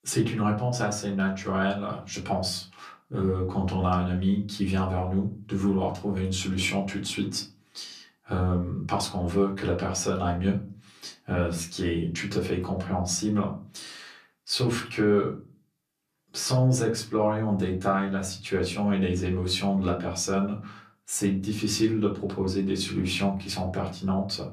C'est une réponse assez naturelle, je pense, euh, quand on a un ami qui vient vers nous, de vouloir trouver une solution tout de suite. Euh, parce qu'on veut que la personne aille mieux, euh, ce qui est tout à fait compréhensible. Sauf que sans explorer en détail la situation et les émotions de la personne, c'est difficile de proposer des solutions qui sont pertinentes.